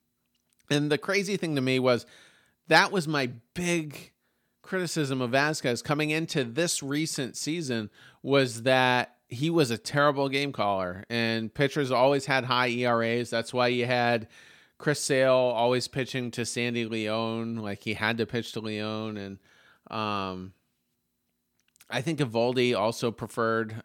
and the crazy thing to me was that was my big criticism of Vasquez coming into this recent season was that he was a terrible game caller and pitchers always had high ERAs. That's why you had Chris Sale always pitching to Sandy Leone, like he had to pitch to Leone and, um, I think Evoldi also preferred